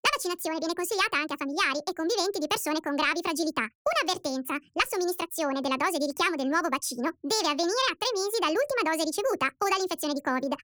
La vaccinazione viene consigliata anche a familiari e conviventi di persone con gravi fragilità. Un'avvertenza, la somministrazione della dose di richiamo del nuovo vaccino deve avvenire a tre mesi dall'ultima dose ricevuta o dall'infezione di Covid,